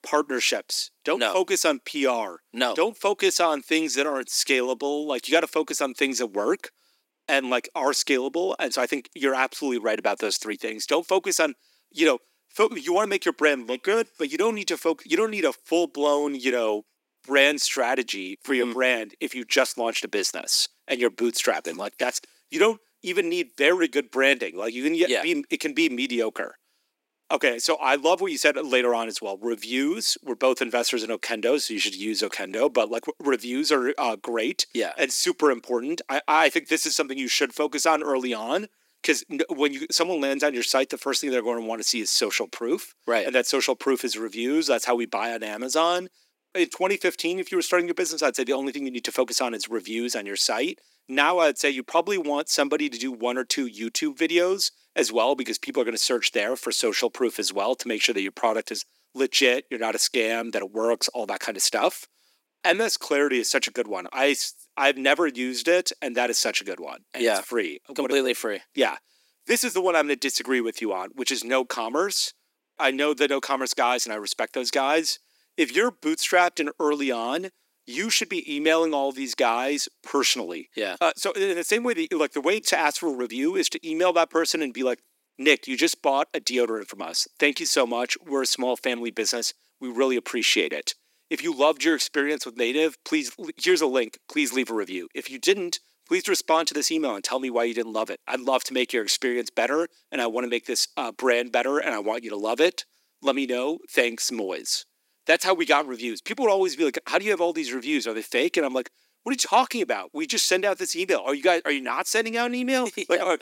partnerships. Don't no. focus on PR. No. Don't focus on things that aren't scalable. Like you got to focus on things that work and like are scalable. And so, I think you're absolutely right about those three things. Don't focus on you know fo- you want to make your brand look good, but you don't need to focus. You don't need a full blown you know. Brand strategy for your mm. brand if you just launched a business and you're bootstrapping like that's you don't even need very good branding like you can get yeah. it can be mediocre. Okay, so I love what you said later on as well. Reviews. We're both investors in Okendo, so you should use Okendo. But like reviews are uh, great. Yeah, and super important. I I think this is something you should focus on early on because when you someone lands on your site, the first thing they're going to want to see is social proof. Right, and that social proof is reviews. That's how we buy on Amazon in 2015 if you were starting your business i'd say the only thing you need to focus on is reviews on your site now i'd say you probably want somebody to do one or two youtube videos as well because people are going to search there for social proof as well to make sure that your product is legit you're not a scam that it works all that kind of stuff ms clarity is such a good one I, i've never used it and that is such a good one and yeah it's free completely free yeah this is the one i'm going to disagree with you on which is no commerce i know the no commerce guys and i respect those guys if you're bootstrapped and early on, you should be emailing all of these guys personally. Yeah. Uh, so in the same way, like the way to ask for a review is to email that person and be like, "Nick, you just bought a deodorant from us. Thank you so much. We're a small family business. We really appreciate it. If you loved your experience with Native, please here's a link. Please leave a review. If you didn't, please respond to this email and tell me why you didn't love it. I'd love to make your experience better, and I want to make this uh, brand better, and I want you to love it. Let me know. Thanks, Moiz. That's how we got reviews. People would always be like, "How do you have all these reviews? Are they fake?" And I'm like, "What are you talking about? We just send out this email. Are you guys are you not sending out an email?